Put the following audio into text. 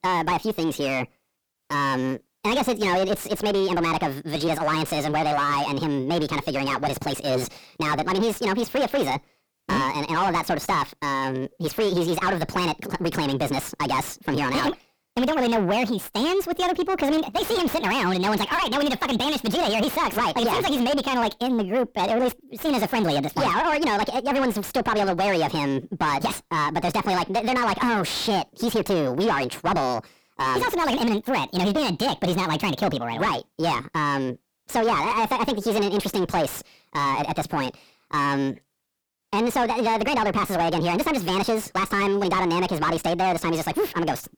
by a few things here, um, and I guess it, you know, it, it's it's maybe emblematic of Vegeta's alliances and where they lie, and him maybe kind of figuring out what his place is now that I mean he's you know he's free of Frieza, uh, mm-hmm. and and all of that sort of stuff. Um, he's free. He's, he's out of the planet cl- reclaiming business. I guess from here on out. And, and- and we don't really know where he stands with the other people. Cause I mean, they see him sitting around and no one's like, all right, now we need to fucking banish Vegeta here. He sucks. Right. Like it yeah. seems like he's maybe kind of like in the group at, or at least seen as a friendly at this point. Yeah. Or, or, you know, like everyone's still probably a little wary of him. But yes. Uh, but there's definitely like, they're not like, oh shit, he's here too. We are in trouble. Um, he's also not like an imminent threat. You know, he's being a dick, but he's not like trying to kill people right away. Right. Yeah. Um, so yeah, I, th- I think that he's in an interesting place uh, at, at this point. Um, and so the, the the grand elder passes away again here, and this time just vanishes. Last time when he died on Namik, his body stayed there. This time he's just like, Woof, I'm a ghost.